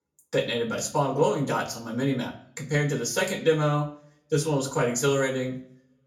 detonated by small glowing dots on my minimap compared to the second demo this one was quite exhilarating